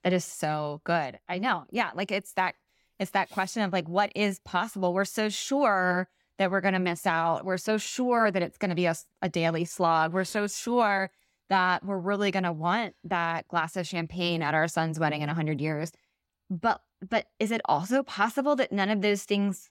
that is so good. I know, yeah. Like it's that it's that question of like what is possible. We're so sure that we're going to miss out. We're so sure that it's going to be a, a daily slog. We're so sure that we're really going to want that glass of champagne at our son's wedding in hundred years. But, but is it also possible that none of those things